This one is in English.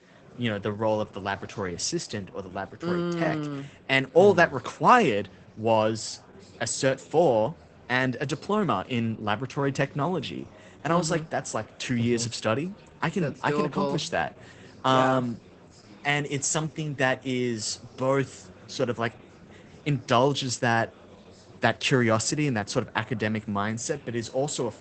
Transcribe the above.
you know the role of the laboratory assistant or the laboratory mm. tech, and all mm-hmm. that required was a cert four and a diploma in laboratory technology. And mm-hmm. I was like, "That's like two mm-hmm. years of study. I can, I can accomplish that." Um, yeah. and it's something that is both sort of like indulges that that curiosity and that sort of academic mindset, but is also a